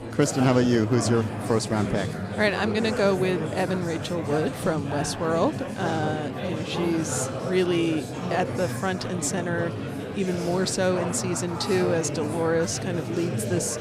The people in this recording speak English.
Kristen, how about you? Who's your first round pick? All right, I'm gonna go with Evan Rachel Wood from Westworld. Uh you know, she's really at the front and center even more so in season two as dolores kind of leads this